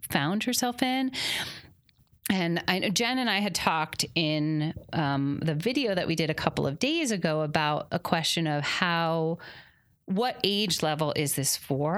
found yourself in. And I, Jen and I had talked in um, the video that we did a couple of days ago about a question of how, what age level is this for?